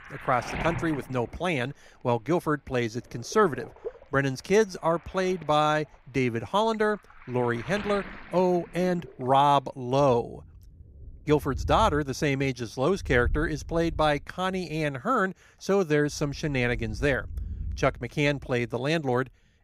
across the country with no plan, while Guilford plays it conservative. Brennan's kids are played by David Hollander, Lori Hendler, Oh, and Rob Lowe. Guilford's daughter, the same age as Lowe's character, is played by Connie Ann Hearn, so there's some shenanigans there. Chuck McCann played the landlord.